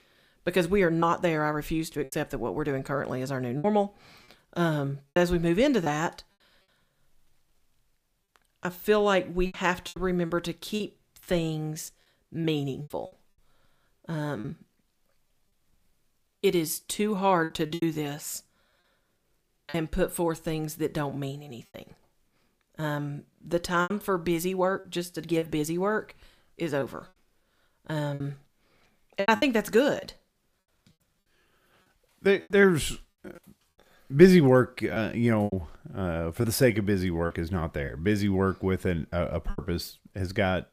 because we are not there. I refuse to accept that what we're doing currently is our new normal. Um, but as we move into that, I feel like we have to remember to keep things meaningful. Um, it is too hard to do this and put forth things that don't mean anything. Um, the time for busy work, just to give busy work, is over. Um, and I think that's good. They, there's. Busy work, uh, you know, uh, for the sake of busy work is not there. Busy work with an, a, a purpose has got